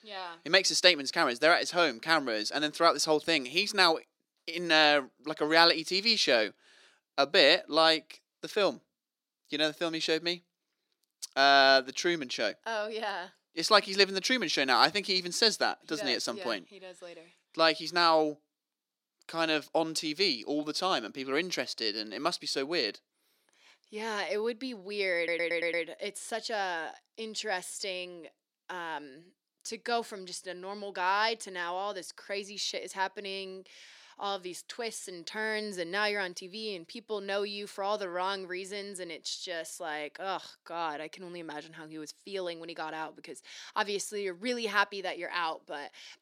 He makes his statements, cameras. They're at his home, cameras, and then throughout this whole thing, he's now in a, like a reality TV show. A bit like the film. You know the film he showed me? Uh The Truman Show. Oh yeah. It's like he's living the Truman Show now. I think he even says that, doesn't he, does. he at some yeah, point? He does later. Like he's now kind of on TV all the time and people are interested and it must be so weird. Yeah, it would be weird. It's such a interesting um to go from just a normal guy to now all this crazy shit is happening all of these twists and turns and now you're on TV and people know you for all the wrong reasons and it's just like oh god i can only imagine how he was feeling when he got out because obviously you're really happy that you're out but at